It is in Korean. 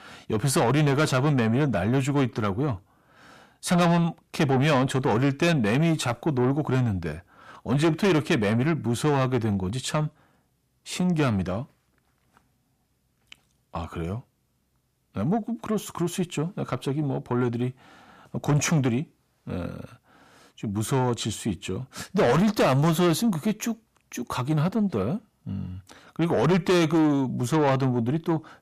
옆에서 어린애가 잡은 매미를 날려주고 있더라고요 생각 해보면 저도 어릴 땐 매미 잡고 놀고 그랬는데 언제부터 이렇게 매미를 무서워하게 된 건지 참 신기합니다 아 그래요 네, 뭐 그럴 수 그럴 수 있죠 네, 갑자기 뭐 벌레들이 곤충들이 네, 좀 무서워질 수 있죠 근데 어릴 때안 무서워했으면 그게 쭉쭉 쭉 가긴 하던데 음 그리고 어릴 때그 무서워하던 분들이